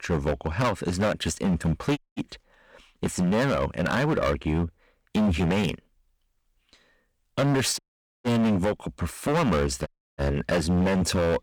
of vocal health is not just incomplete, it's narrow and, I would argue, inhumane. Understanding vocal performers, then, as mental,